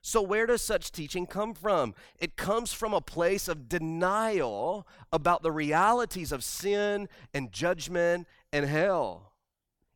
So where does such teaching come from? It comes from a place of denial about the realities of sin and judgment and hell.